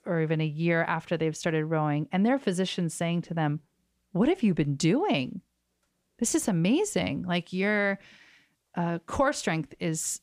or even a year after they've started rowing and their physicians saying to them what have you been doing this is amazing like your uh, core strength is